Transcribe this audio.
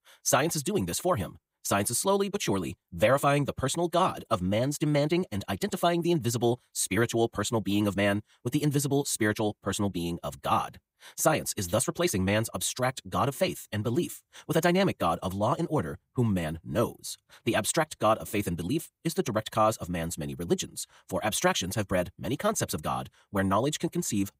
Science is doing this for him. Science is slowly but surely verifying the personal God of man's demanding and identifying the invisible. Spiritual personal being of man with the invisible spiritual personal being of God. Science is thus replacing man's abstract God of faith and belief with a dynamic God of law and order whom man knows. The abstract God of faith and belief is the direct cause of man's many religions, for abstractions have bred many concepts of God where knowledge can conceive